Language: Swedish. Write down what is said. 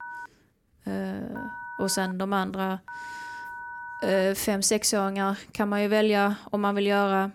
och sen de andra fem-sexåringar uh, kan man ju välja om man vill göra